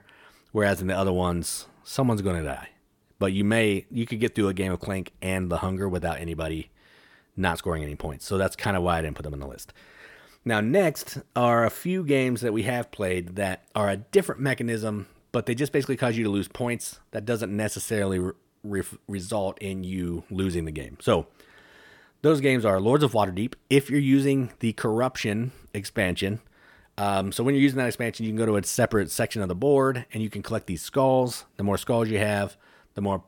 whereas in the other ones someone's going to die. But you may you could get through a game of Clank and the Hunger without anybody not scoring any points. So that's kind of why I didn't put them on the list. Now, next are a few games that we have played that are a different mechanism but they just basically cause you to lose points that doesn't necessarily re- re- result in you losing the game. So, those games are Lords of Waterdeep, if you're using the Corruption expansion. Um, so, when you're using that expansion, you can go to a separate section of the board and you can collect these skulls. The more skulls you have, the more